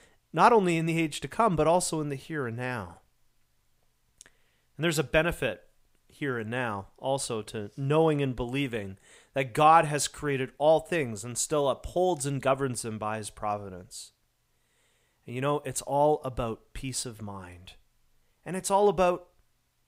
not only in the age to come, but also in the here and now. And there's a benefit here and now also to knowing and believing that God has created all things and still upholds and governs them by His providence. And you know, it's all about peace of mind, and it's all about